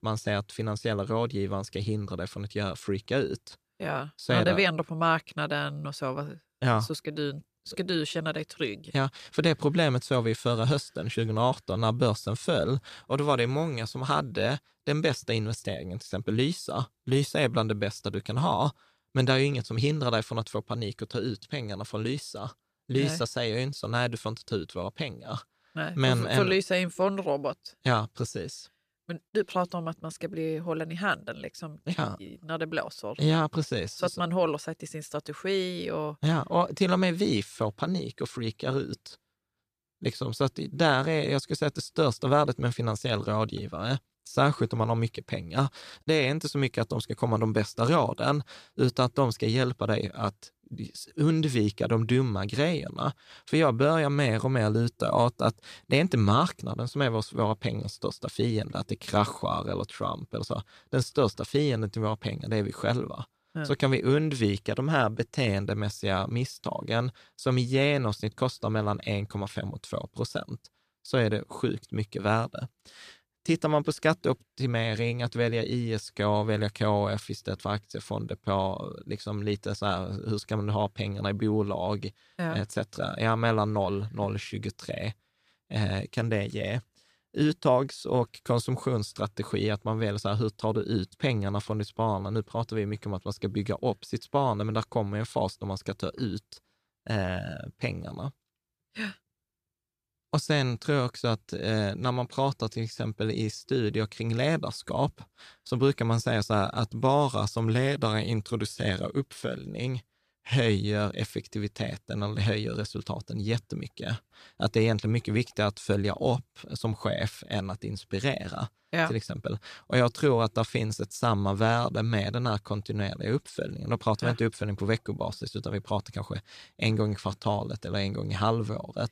man ser att finansiella rådgivaren ska hindra dig från att freaka ut. Ja, när ja, det... det vänder på marknaden och så, vad... ja. så ska du Ska du känna dig trygg? Ja, för det problemet såg vi förra hösten 2018 när börsen föll. Och då var det många som hade den bästa investeringen, till exempel Lysa. Lysa är bland det bästa du kan ha, men det är ju inget som hindrar dig från att få panik och ta ut pengarna från Lysa. Lysa nej. säger ju inte så, nej du får inte ta ut våra pengar. Nej, men du får, en... får lysa i en fondrobot. Ja, precis. Men du pratar om att man ska bli hållen i handen liksom, ja. i, när det blåser. Ja, precis. Så att så. man håller sig till sin strategi. Och... Ja, och till och med vi får panik och freakar ut. Liksom, så att det, där är, jag skulle säga att det största värdet med en finansiell rådgivare Särskilt om man har mycket pengar. Det är inte så mycket att de ska komma de bästa raden utan att de ska hjälpa dig att undvika de dumma grejerna. För jag börjar mer och mer luta åt att det är inte marknaden som är vår, våra pengars största fiende, att det kraschar eller Trump eller så. Den största fienden till våra pengar, det är vi själva. Mm. Så kan vi undvika de här beteendemässiga misstagen, som i genomsnitt kostar mellan 1,5 och 2 procent, så är det sjukt mycket värde. Tittar man på skatteoptimering, att välja ISK välja KF istället för aktiefonder på liksom lite så här, hur ska man ha pengarna i bolag, ja. etc. Ja, mellan 0 och 0,23 eh, kan det ge. Uttags och konsumtionsstrategi, att man väljer så här, hur tar du ut pengarna från ditt sparande? Nu pratar vi mycket om att man ska bygga upp sitt sparande, men där kommer en fas då man ska ta ut eh, pengarna. Ja. Och sen tror jag också att eh, när man pratar till exempel i studier kring ledarskap så brukar man säga så här, att bara som ledare introducera uppföljning höjer effektiviteten eller höjer resultaten jättemycket. Att det är egentligen mycket viktigare att följa upp som chef än att inspirera till exempel. Ja. Och jag tror att det finns ett samma värde med den här kontinuerliga uppföljningen. Då pratar ja. vi inte uppföljning på veckobasis, utan vi pratar kanske en gång i kvartalet eller en gång i